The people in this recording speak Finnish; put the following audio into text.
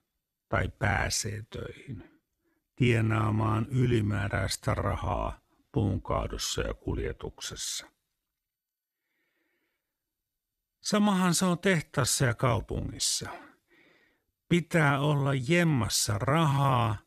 Tai pääsee töihin. Tienaamaan ylimääräistä rahaa puunkaadussa ja kuljetuksessa. Samahan se on tehtaassa ja kaupungissa. Pitää olla jemmassa rahaa,